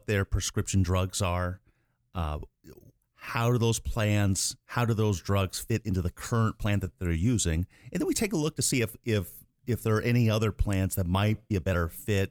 their prescription drugs are, uh, how do those plans, how do those drugs fit into the current plan that they're using, and then we take a look to see if if if there are any other plans that might be a better fit,